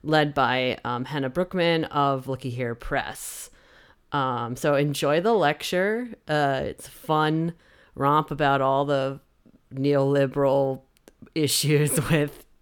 led by um, Hannah Brookman of Looky here press um, so enjoy the lecture uh, it's a fun romp about all the neoliberal issues with